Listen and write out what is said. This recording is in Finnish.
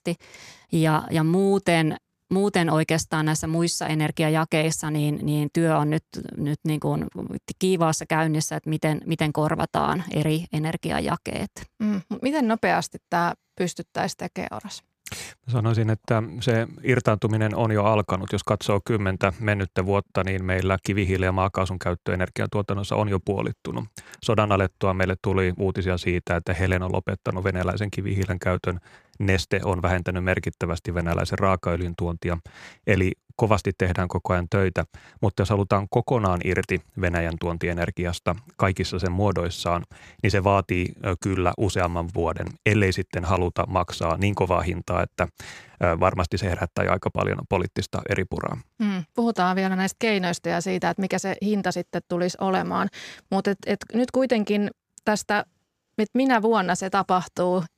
ja, ja muuten – Muuten oikeastaan näissä muissa energiajakeissa, niin, niin työ on nyt, nyt niin kuin kiivaassa käynnissä, että miten, miten korvataan eri energiajakeet. Mm. Miten nopeasti tämä pystyttäisiin tekemään? Arras? Sanoisin, että se irtaantuminen on jo alkanut. Jos katsoo kymmentä mennyttä vuotta, niin meillä kivihiilen ja maakaasun käyttö energiatuotannossa on jo puolittunut. Sodan alettua meille tuli uutisia siitä, että Helen on lopettanut venäläisen kivihiilen käytön. Neste on vähentänyt merkittävästi venäläisen raakaöljyn tuontia, eli kovasti tehdään koko ajan töitä. Mutta jos halutaan kokonaan irti Venäjän tuontienergiasta kaikissa sen muodoissaan, niin se vaatii kyllä useamman vuoden, ellei sitten haluta maksaa niin kovaa hintaa, että varmasti se herättää aika paljon poliittista eri puraa. Hmm. Puhutaan vielä näistä keinoista ja siitä, että mikä se hinta sitten tulisi olemaan. Mutta et, et nyt kuitenkin tästä. Minä vuonna se tapahtuu